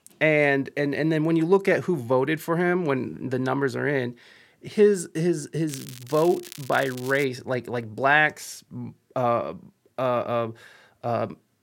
and, and and then when you look at who voted for him when the numbers are in, his his his vote by race, like like blacks, uh, uh, uh, uh, uh, uh,